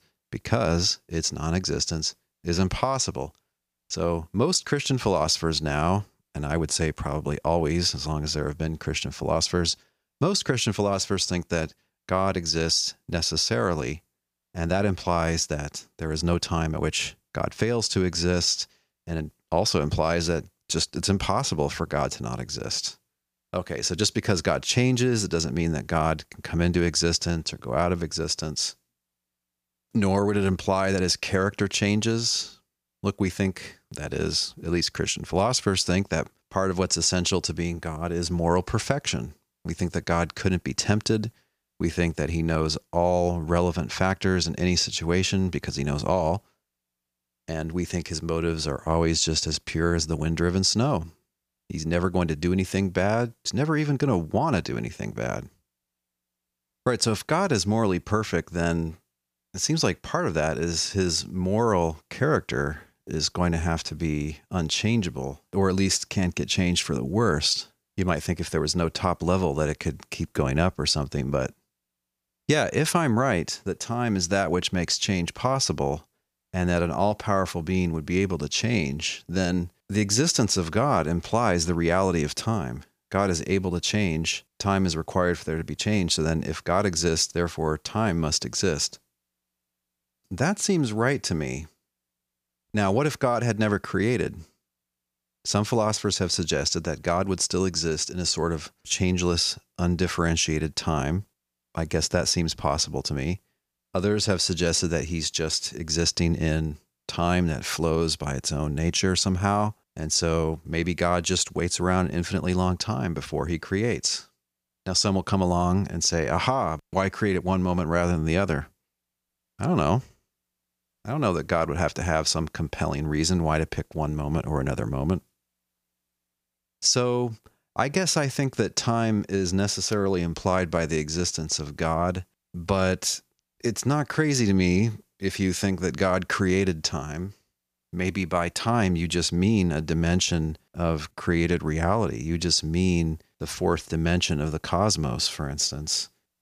because its non existence is impossible. So, most Christian philosophers now, and I would say probably always, as long as there have been Christian philosophers, most Christian philosophers think that God exists necessarily. And that implies that there is no time at which God fails to exist. And it also implies that just it's impossible for god to not exist. Okay, so just because god changes, it doesn't mean that god can come into existence or go out of existence, nor would it imply that his character changes. Look, we think that is, at least Christian philosophers think that part of what's essential to being god is moral perfection. We think that god couldn't be tempted. We think that he knows all relevant factors in any situation because he knows all. And we think his motives are always just as pure as the wind driven snow. He's never going to do anything bad. He's never even going to want to do anything bad. All right, so if God is morally perfect, then it seems like part of that is his moral character is going to have to be unchangeable, or at least can't get changed for the worst. You might think if there was no top level that it could keep going up or something, but yeah, if I'm right that time is that which makes change possible. And that an all powerful being would be able to change, then the existence of God implies the reality of time. God is able to change, time is required for there to be change. So then, if God exists, therefore, time must exist. That seems right to me. Now, what if God had never created? Some philosophers have suggested that God would still exist in a sort of changeless, undifferentiated time. I guess that seems possible to me. Others have suggested that he's just existing in time that flows by its own nature somehow. And so maybe God just waits around an infinitely long time before he creates. Now, some will come along and say, aha, why create at one moment rather than the other? I don't know. I don't know that God would have to have some compelling reason why to pick one moment or another moment. So I guess I think that time is necessarily implied by the existence of God, but. It's not crazy to me if you think that God created time. Maybe by time, you just mean a dimension of created reality. You just mean the fourth dimension of the cosmos, for instance.